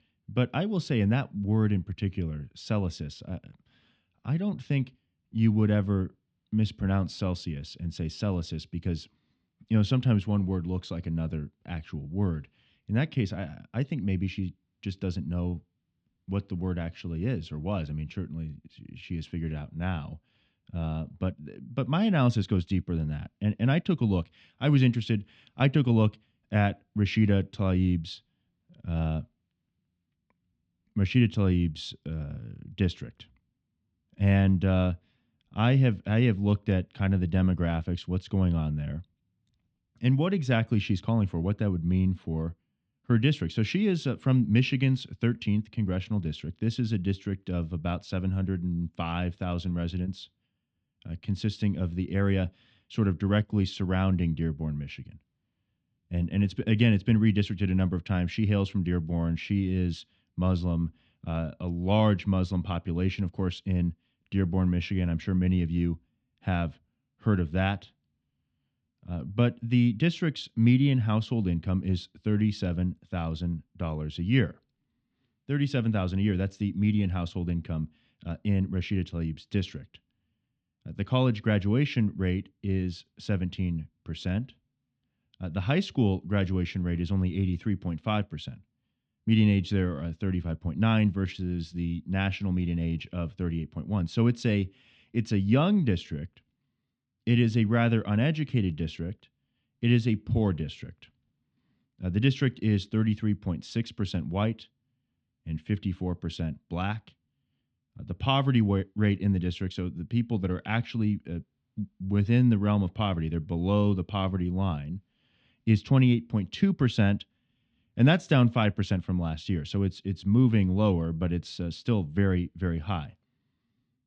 But I will say, in that word in particular, Celesis, I, I don't think you would ever mispronounce Celsius and say Celesis because you know sometimes one word looks like another actual word in that case I I think maybe she just doesn't know what the word actually is or was I mean certainly she has figured it out now uh, but but my analysis goes deeper than that and and I took a look I was interested I took a look at Rashida Tlaib's uh, Rashida Tlaib's, uh, district and uh I have I have looked at kind of the demographics, what's going on there, and what exactly she's calling for, what that would mean for her district. So she is from Michigan's 13th congressional district. This is a district of about 705,000 residents uh, consisting of the area sort of directly surrounding Dearborn, Michigan. And, and it's been, again, it's been redistricted a number of times. She hails from Dearborn. She is Muslim, uh, a large Muslim population, of course in, Dearborn Michigan, I'm sure many of you have heard of that. Uh, but the district's median household income is thirty-seven thousand dollars a year. Thirty-seven thousand a year. That's the median household income uh, in Rashida Talib's district. Uh, the college graduation rate is 17%. Uh, the high school graduation rate is only 83.5%. Median age there are 35.9 versus the national median age of 38.1. So it's a, it's a young district. It is a rather uneducated district. It is a poor district. Uh, the district is 33.6 percent white, and 54 percent black. Uh, the poverty rate in the district, so the people that are actually uh, within the realm of poverty, they're below the poverty line, is 28.2 percent and that's down 5% from last year so it's, it's moving lower but it's uh, still very very high